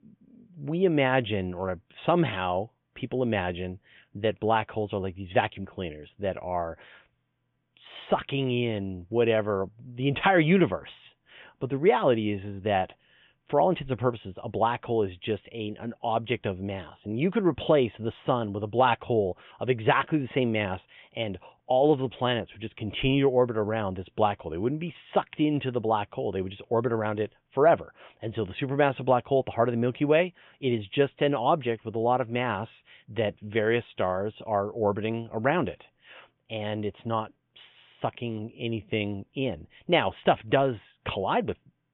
we imagine, or somehow people imagine, that black holes are like these vacuum cleaners that are sucking in whatever, the entire universe. But the reality is, is that. For all intents and purposes, a black hole is just a, an object of mass. And you could replace the sun with a black hole of exactly the same mass and all of the planets would just continue to orbit around this black hole. They wouldn't be sucked into the black hole. They would just orbit around it forever. And so the supermassive black hole at the heart of the Milky Way, it is just an object with a lot of mass that various stars are orbiting around it. And it's not sucking anything in. Now, stuff does collide with